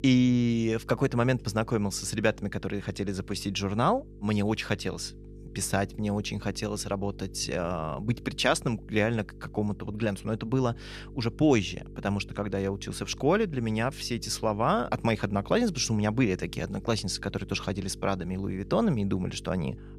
и в какой-то момент познакомился с ребятами, которые хотели запустить журнал. Мне очень хотелось писать мне очень хотелось работать э, быть причастным реально к какому-то вот глянцу. но это было уже позже потому что когда я учился в школе для меня все эти слова от моих одноклассниц потому что у меня были такие одноклассницы которые тоже ходили с Прадами и Луи Виттонами и думали что они